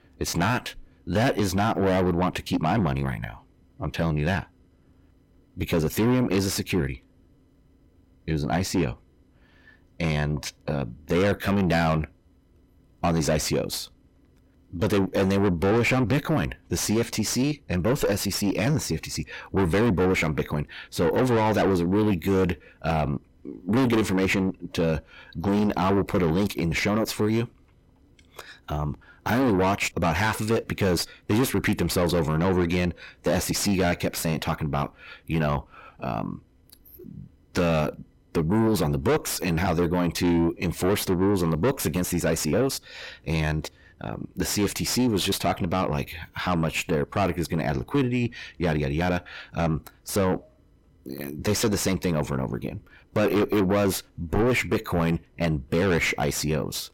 It's not. That is not where I would want to keep my money right now. I'm telling you that because Ethereum is a security. It was an ICO, and uh, they are coming down on these ICOs. But they and they were bullish on Bitcoin. The CFTC and both the SEC and the CFTC were very bullish on Bitcoin. So overall, that was really good, um, really good information to glean. I will put a link in the show notes for you. Um, I only watched about half of it because they just repeat themselves over and over again. The SEC guy kept saying, talking about you know um, the the rules on the books and how they're going to enforce the rules on the books against these ICOs and. Um, the CFTC was just talking about like how much their product is going to add liquidity, yada yada yada. Um, so they said the same thing over and over again. But it, it was bullish Bitcoin and bearish ICOs.